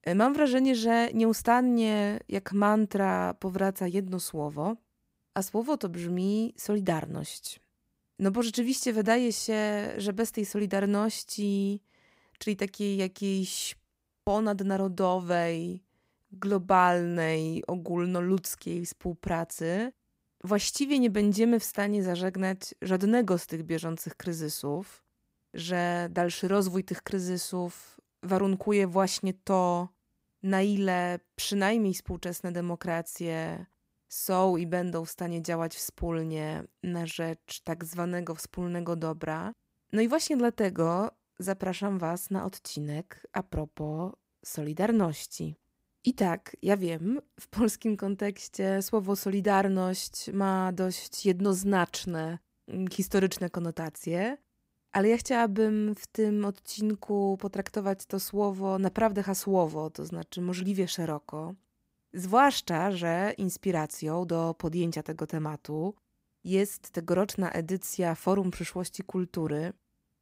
Mam wrażenie, że nieustannie, jak mantra, powraca jedno słowo a słowo to brzmi solidarność. No bo rzeczywiście wydaje się, że bez tej solidarności czyli takiej jakiejś ponadnarodowej, globalnej, ogólnoludzkiej współpracy właściwie nie będziemy w stanie zażegnać żadnego z tych bieżących kryzysów. Że dalszy rozwój tych kryzysów warunkuje właśnie to, na ile przynajmniej współczesne demokracje są i będą w stanie działać wspólnie na rzecz tak zwanego wspólnego dobra. No i właśnie dlatego zapraszam Was na odcinek a propos Solidarności. I tak, ja wiem, w polskim kontekście słowo Solidarność ma dość jednoznaczne historyczne konotacje. Ale ja chciałabym w tym odcinku potraktować to słowo naprawdę hasłowo, to znaczy możliwie szeroko. Zwłaszcza, że inspiracją do podjęcia tego tematu jest tegoroczna edycja Forum Przyszłości Kultury,